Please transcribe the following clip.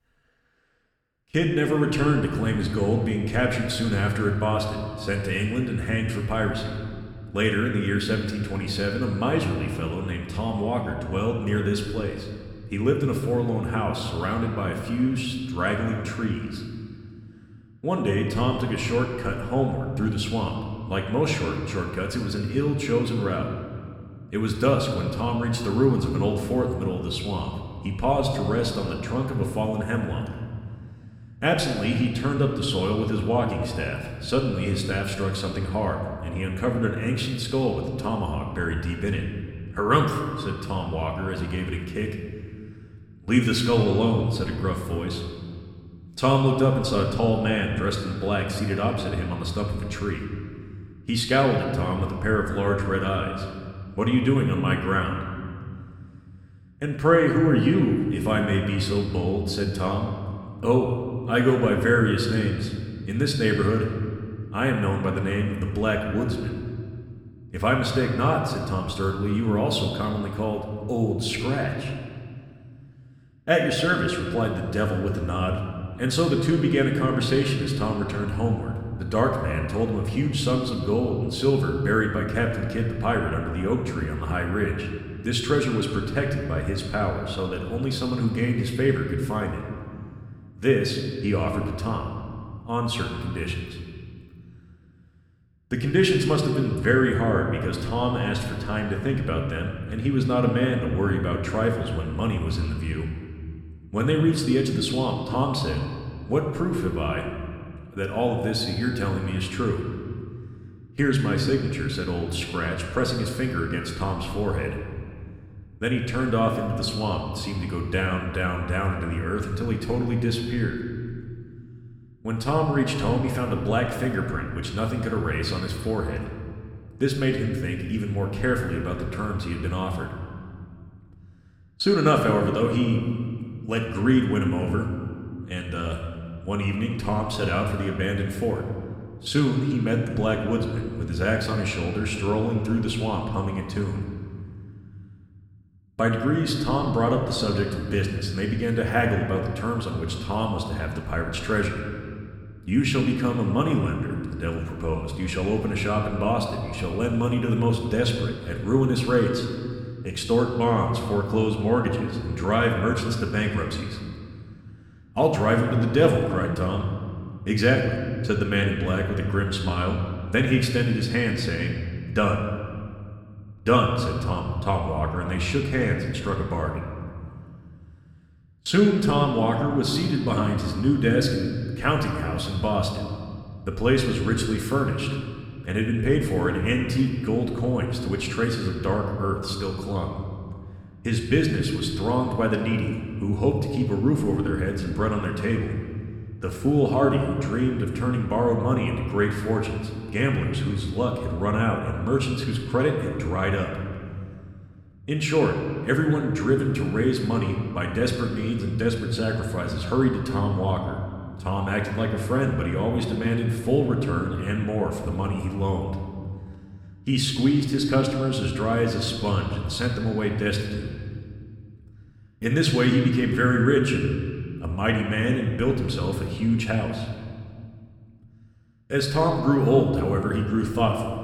kidd never returned to claim his gold being captured soon after at boston sent to england and hanged for piracy later in the year seventeen twenty seven a miserly fellow named tom walker dwelled near this place he lived in a forlorn house surrounded by a few straggling trees one day tom took a short cut homeward through the swamp. Like most short shortcuts, it was an ill-chosen route. It was dusk when Tom reached the ruins of an old fort in the middle of the swamp. He paused to rest on the trunk of a fallen hemlock. Absently, he turned up the soil with his walking staff. Suddenly, his staff struck something hard, and he uncovered an ancient skull with a tomahawk buried deep in it. "Hurumph," said Tom Walker as he gave it a kick. "Leave the skull alone," said a gruff voice. Tom looked up and saw a tall man dressed in black seated opposite him on the stump of a tree he scowled at tom with a pair of large red eyes what are you doing on my ground and pray who are you if i may be so bold said tom oh i go by various names in this neighborhood i am known by the name of the black woodsman if i mistake not said tom sturdily you are also commonly called old scratch at your service replied the devil with a nod and so the two began a conversation as Tom returned homeward. The dark man told him of huge sums of gold and silver buried by Captain Kidd the pirate under the oak tree on the high ridge. This treasure was protected by his power, so that only someone who gained his favor could find it. This he offered to Tom, on certain conditions. The conditions must have been very hard, because Tom asked for time to think about them, and he was not a man to worry about trifles when money was in the view. When they reached the edge of the swamp, Tom said, "What proof have I that all of this that you're telling me is true?" "Here's my signature," said Old Scratch, pressing his finger against Tom's forehead. Then he turned off into the swamp and seemed to go down, down, down into the earth until he totally disappeared. When Tom reached home, he found a black fingerprint which nothing could erase on his forehead. This made him think even more carefully about the terms he had been offered. Soon enough, however, though he. Let greed win him over and uh one evening Tom set out for the abandoned fort soon he met the black woodsman with his axe on his shoulder strolling through the swamp humming a tune by degrees Tom brought up the subject of business and they began to haggle about the terms on which Tom was to have the pirate's treasure you shall become a money lender the devil proposed you shall open a shop in Boston you shall lend money to the most desperate at ruinous rates Extort bonds, foreclose mortgages, and drive merchants to bankruptcies. I'll drive him to the devil, cried Tom. Exactly, said the man in black with a grim smile. Then he extended his hand, saying, Done. Done, said Tom, Tom Walker, and they shook hands and struck a bargain. Soon Tom Walker was seated behind his new desk and counting house in Boston. The place was richly furnished. And had been paid for in antique gold coins to which traces of dark earth still clung. His business was thronged by the needy, who hoped to keep a roof over their heads and bread on their table, the foolhardy, who dreamed of turning borrowed money into great fortunes, gamblers whose luck had run out, and merchants whose credit had dried up. In short, everyone driven to raise money by desperate means and desperate sacrifices hurried to Tom Walker. Tom acted like a friend, but he always demanded full return and more for the money he loaned. He squeezed his customers as dry as a sponge and sent them away destitute. In this way he became very rich and a mighty man and built himself a huge house. As Tom grew old, however, he grew thoughtful.